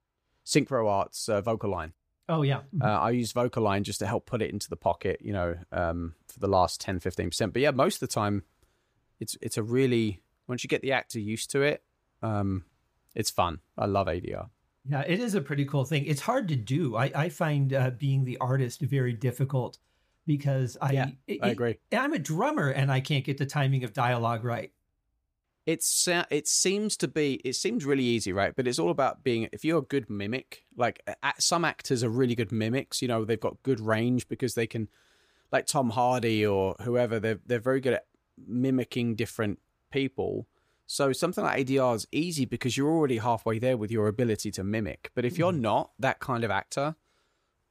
synchro arts uh, vocal line oh yeah mm-hmm. uh, i use vocal line just to help put it into the pocket you know um, for the last 10-15% but yeah most of the time it's it's a really once you get the actor used to it um it's fun i love adr yeah it is a pretty cool thing it's hard to do i i find uh, being the artist very difficult because i yeah, it, i agree i'm a drummer and i can't get the timing of dialogue right it's, uh, it seems to be it seems really easy right but it's all about being if you're a good mimic like a, some actors are really good mimics you know they've got good range because they can like tom hardy or whoever they're, they're very good at mimicking different people so something like adr is easy because you're already halfway there with your ability to mimic but if mm. you're not that kind of actor